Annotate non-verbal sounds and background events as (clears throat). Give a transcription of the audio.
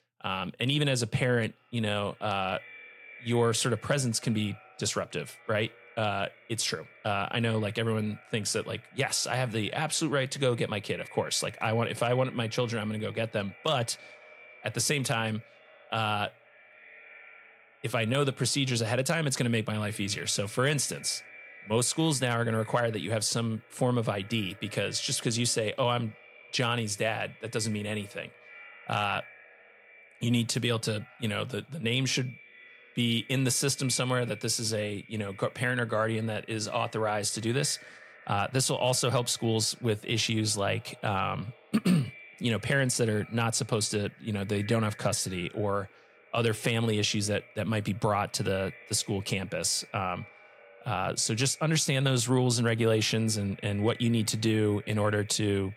Um, and even as a parent, you know, uh, your sort of presence can be disruptive, right? Uh, it's true. Uh, I know like everyone thinks that like yes, I have the absolute right to go get my kid. Of course, like I want if I want my children, I'm going to go get them. But at the same time. Uh, if I know the procedures ahead of time, it's going to make my life easier. So, for instance, most schools now are going to require that you have some form of ID because just because you say, "Oh, I'm Johnny's dad," that doesn't mean anything. Uh, you need to be able to, you know, the the name should be in the system somewhere that this is a you know parent or guardian that is authorized to do this. Uh, this will also help schools with issues like um, (clears throat) you know parents that are not supposed to, you know, they don't have custody or other family issues that that might be brought to the the school campus um, uh, so just understand those rules and regulations and and what you need to do in order to